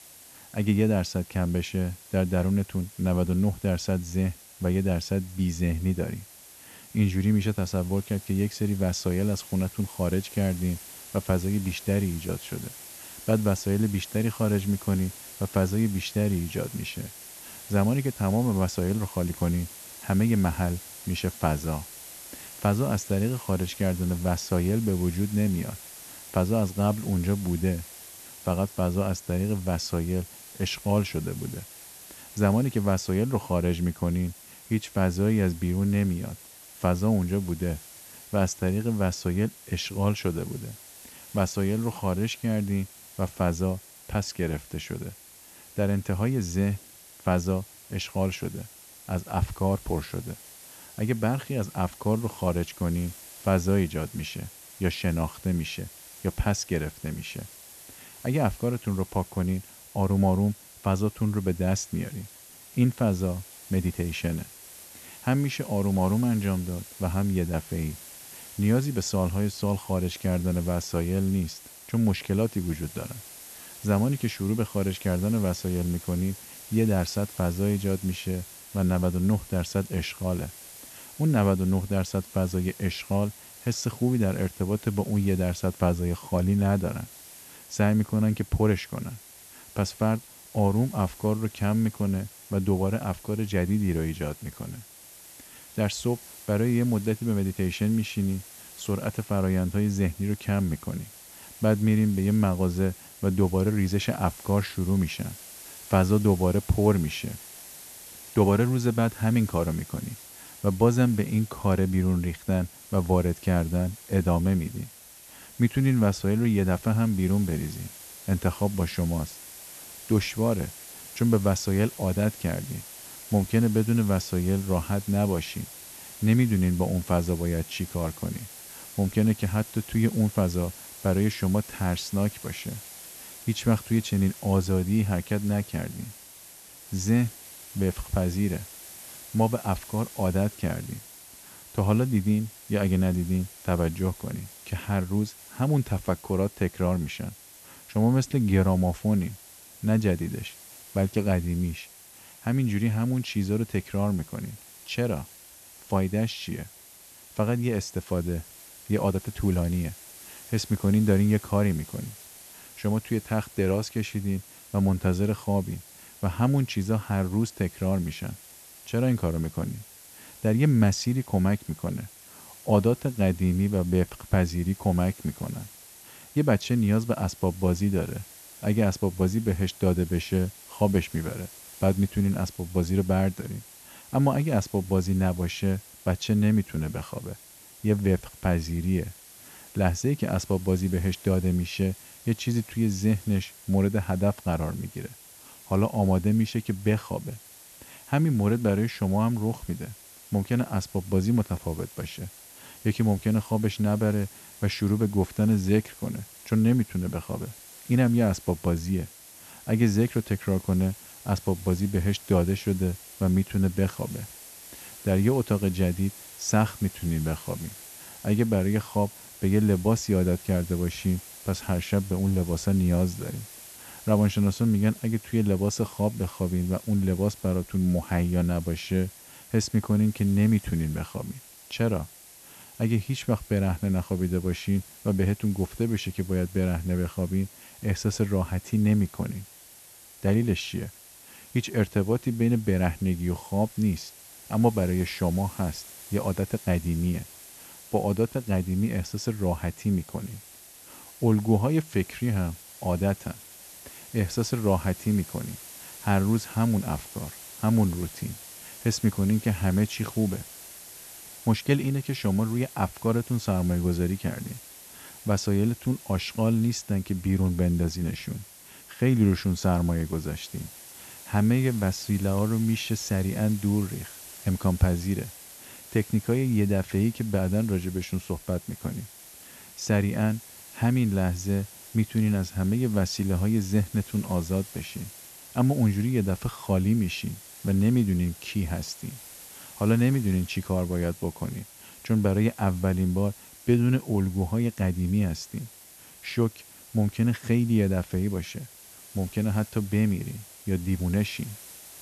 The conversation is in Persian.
اگه یه درصد کم بشه در درونتون 99 درصد ذهن و یه درصد بی ذهنی دارین اینجوری میشه تصور کرد که یک سری وسایل از خونتون خارج کردین و فضای بیشتری ایجاد شده. بعد وسایل بیشتری خارج میکنین و فضای بیشتری ایجاد میشه. زمانی که تمام وسایل رو خالی کنین همه محل میشه فضا. فضا از طریق خارج کردن وسایل به وجود نمیاد. فضا از قبل اونجا بوده. فقط فضا از طریق وسایل اشغال شده بوده. زمانی که وسایل رو خارج میکنین هیچ فضایی از بیرون نمیاد. فضا اونجا بوده و از طریق وسایل اشغال شده بوده. وسایل رو خارج کردین و فضا پس گرفته شده در انتهای ذهن فضا اشغال شده از افکار پر شده اگه برخی از افکار رو خارج کنین فضا ایجاد میشه یا شناخته میشه یا پس گرفته میشه اگه افکارتون رو پاک کنین آروم آروم فضاتون رو به دست میارین این فضا مدیتیشنه هم میشه آروم آروم انجام داد و هم یه ای. نیازی به سالهای سال خارج کردن وسایل نیست چون مشکلاتی وجود دارن. زمانی که شروع به خارج کردن وسایل میکنین یه درصد فضای ایجاد میشه و 99 درصد اشغاله. اون 99 درصد فضای اشغال حس خوبی در ارتباط با اون یه درصد فضای خالی ندارن. سعی میکنن که پرش کنن. پس فرد آروم افکار رو کم میکنه و دوباره افکار جدیدی رو ایجاد میکنه. در صبح برای یه مدتی به مدیتیشن میشینیم سرعت فرایندهای ذهنی رو کم میکنین. بعد میریم به یه مغازه و دوباره ریزش افکار شروع میشن فضا دوباره پر میشه دوباره روز بعد همین کارو میکنین و بازم به این کار بیرون ریختن و وارد کردن ادامه میدین میتونین وسایل رو یه دفعه هم بیرون بریزین انتخاب با شماست دشواره چون به وسایل عادت کردین ممکنه بدون وسایل راحت نباشین نمیدونین با اون فضا باید چی کار کنین ممکنه که حتی توی اون فضا برای شما ترسناک باشه هیچ وقت توی چنین آزادی حرکت نکردین ذهن وفق پذیره ما به افکار عادت کردیم تا حالا دیدین یا اگه ندیدین توجه کنین که هر روز همون تفکرات تکرار میشن شما مثل گرامافونین نه جدیدش بلکه قدیمیش همینجوری همون چیزها رو تکرار میکنین چرا؟ فایدهش چیه فقط یه استفاده یه عادت طولانیه حس میکنین دارین یه کاری میکنین شما توی تخت دراز کشیدین و منتظر خوابین و همون چیزا هر روز تکرار میشن چرا این کارو میکنین در یه مسیری کمک میکنه عادات قدیمی و بفق پذیری کمک میکنن یه بچه نیاز به اسباب بازی داره اگه اسباب بازی بهش داده بشه خوابش میبره بعد میتونین اسباب بازی رو بردارین اما اگه اسباب بازی نباشه بچه نمیتونه بخوابه یه وفق پذیریه لحظه ای که اسباب بازی بهش داده میشه یه چیزی توی ذهنش مورد هدف قرار میگیره حالا آماده میشه که بخوابه همین مورد برای شما هم رخ میده ممکنه اسباب بازی متفاوت باشه یکی ممکنه خوابش نبره و شروع به گفتن ذکر کنه چون نمیتونه بخوابه اینم یه اسباب بازیه اگه ذکر رو تکرار کنه اسباب بازی بهش داده شده و میتونه بخوابه. در یه اتاق جدید سخت میتونین بخوابین. اگه برای خواب به یه لباس یادت کرده باشین پس هر شب به اون لباس ها نیاز دارین. روانشناسان میگن اگه توی لباس خواب بخوابین و اون لباس براتون مهیا نباشه حس میکنین که نمیتونین بخوابین. چرا؟ اگه هیچ وقت برهنه نخوابیده باشین و بهتون گفته بشه که باید برهنه بخوابین احساس راحتی نمیکنین. دلیلش چیه؟ هیچ ارتباطی بین برهنگی و خواب نیست اما برای شما هست یه عادت قدیمیه با عادت قدیمی احساس راحتی میکنین الگوهای فکری هم عادتن احساس راحتی میکنین هر روز همون افکار همون روتین حس میکنین که همه چی خوبه مشکل اینه که شما روی افکارتون سرمایه گذاری کردین وسایلتون آشغال نیستن که بیرون بندازینشون خیلی روشون سرمایه گذاشتین همه وسیله ها رو میشه سریعا دور ریخت امکان پذیره تکنیک های یه دفعه که بعدا راجع بهشون صحبت میکنیم سریعا همین لحظه میتونین از همه وسیله های ذهنتون آزاد بشین اما اونجوری یه دفعه خالی میشین و نمیدونین کی هستین حالا نمیدونین چی کار باید بکنین چون برای اولین بار بدون الگوهای قدیمی هستین شک ممکنه خیلی یه دفعهی باشه ممکنه حتی بمیرین یا دیوونه شین